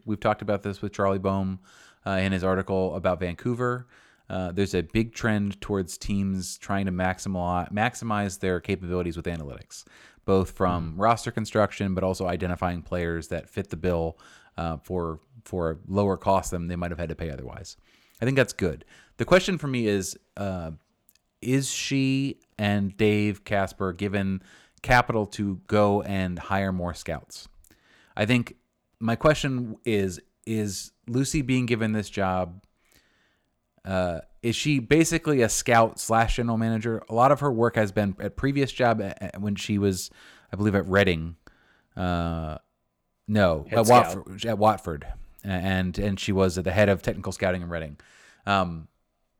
we've talked about this with charlie bohm uh, in his article about vancouver uh there's a big trend towards teams trying to maximize maximize their capabilities with analytics both from mm-hmm. roster construction but also identifying players that fit the bill uh for for lower cost than they might have had to pay otherwise i think that's good the question for me is uh, is she and Dave Casper given capital to go and hire more scouts. I think my question is: Is Lucy being given this job? Uh, is she basically a scout slash general manager? A lot of her work has been at previous job when she was, I believe, at Reading. Uh, no, at Watford, at Watford. and and she was at the head of technical scouting in Reading. Um,